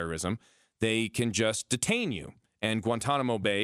They can just detain you. And Guantanamo